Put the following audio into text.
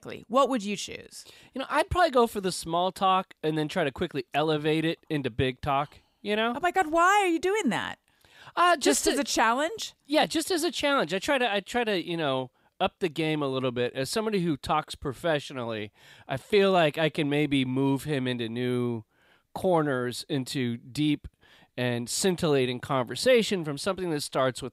what would you choose you know i'd probably go for the small talk and then try to quickly elevate it into big talk you know oh my god why are you doing that uh just, just to, as a challenge yeah just as a challenge i try to i try to you know up the game a little bit as somebody who talks professionally i feel like i can maybe move him into new corners into deep and scintillating conversation from something that starts